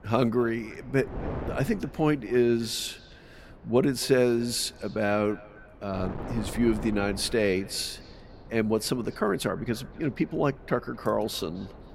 Hungary. But I think the point is what it says about uh, his view of the United States and what some of the currents are. Because you know, people like Tucker Carlson